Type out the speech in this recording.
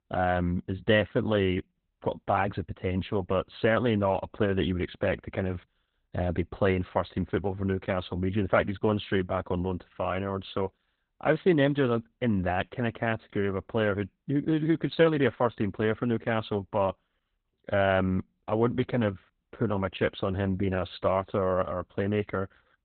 who is definitely got bags of potential but certainly not a player that you would expect to kind of uh, be playing first team football for Newcastle media in fact he's going straight back on loan to Feyenoord so I've seen MJ on in that kind of category of a player who, who who could certainly be a first team player for Newcastle but um, I wouldn't be kind of putting all my chips on him being a starter or, or a playmaker.